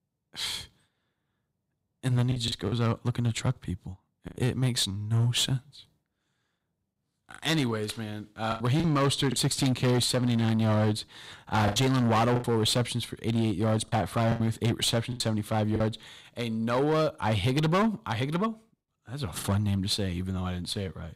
and then he just goes out looking to truck people it makes no sense Anyways, man, uh, Raheem Mostert, sixteen carries, seventy nine yards. Uh, Jalen Waddle, four receptions for eighty eight yards. Pat Fryermuth, eight receptions, seventy five yards. A Noah I Ihigadebo. That's a fun name to say, even though I didn't say it